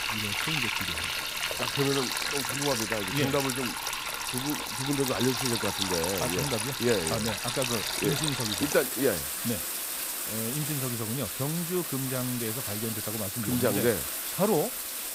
이렇게 이제 기대한 거죠. 자, 그러면은 너무 궁금합니다. 이제 정답을 예. 좀 두분두 분들 두좀 알려 주셔야 될것 같은데. 아, 예. 정답이요? 예, 예. 아, 네. 아까 그 임신석이서. 예. 일단 예. 네. 임신석이석은요. 경주 금장대에서 발견됐다고 말씀드렸는데 금장대. 바로